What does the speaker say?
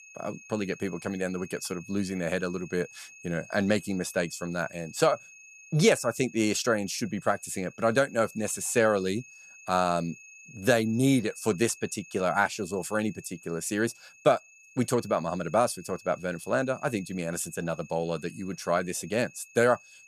probably get people coming down the wicket sort of losing their head a little bit, you know, and making mistakes from that end. So. Yes, I think the Australians should be practicing it, but I don't know if necessarily um, they need it for this particular Ashes or for any particular series. But we talked about Mohammad Abbas, we talked about Vernon Philander. I think Jimmy Anderson's another bowler that you would try this against. There are